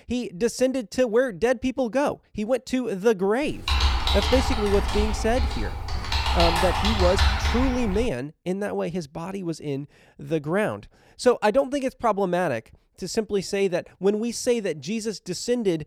he descended to where dead people go. He went to the grave. That's basically what's being said here, um, that he was truly man in that way. His body was in the ground. So I don't think it's problematic to simply say that when we say that Jesus descended